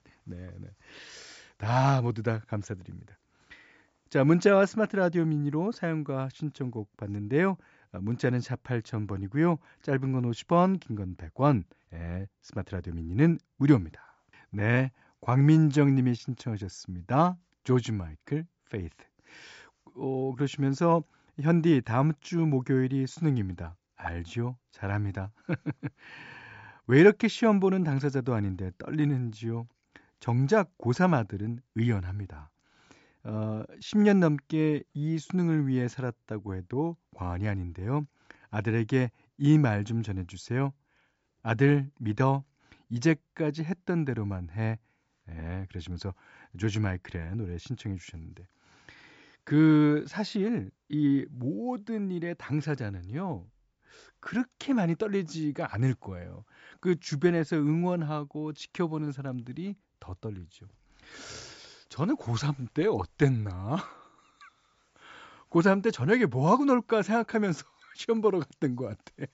네네다 모두 다 감사드립니다. 자, 문자와 스마트 라디오 미니로 사용과 신청곡 봤는데요. 문자는 48,000번이고요. 짧은 건5 0원긴건 100번. 스마트 라디오 미니는 무료입니다 네, 광민정님이 신청하셨습니다. 조지 마이클, 페이스. 어, 그러시면서, 현디, 다음 주 목요일이 수능입니다. 알지요? 잘합니다. 왜 이렇게 시험 보는 당사자도 아닌데 떨리는지요? 정작 고삼아들은 의연합니다. 어, 10년 넘게 이 수능을 위해 살았다고 해도 과언이 아닌데요. 아들에게 이말좀 전해주세요. 아들, 믿어. 이제까지 했던 대로만 해. 네, 그러시면서 조지 마이클의 노래 신청해 주셨는데, 그 사실 이 모든 일의 당사자는요 그렇게 많이 떨리지가 않을 거예요. 그 주변에서 응원하고 지켜보는 사람들이 더 떨리죠. 저는 고삼 때 어땠나? 고삼 때 저녁에 뭐 하고 놀까 생각하면서 시험 보러 갔던 것 같아.